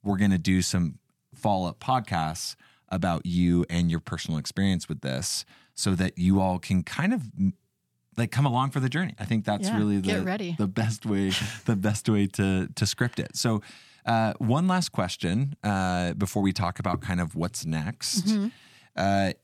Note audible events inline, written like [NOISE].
we're gonna do some follow-up podcasts about you and your personal experience with this so that you all can kind of like come along for the journey. I think that's yeah, really the ready. the best way, [LAUGHS] the best way to to script it. So uh, one last question uh, before we talk about kind of what's next mm-hmm.